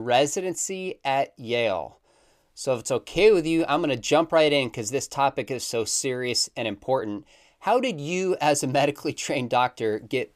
residency at Yale. So, if it's okay with you, I'm going to jump right in because this topic is so serious and important. How did you, as a medically trained doctor, get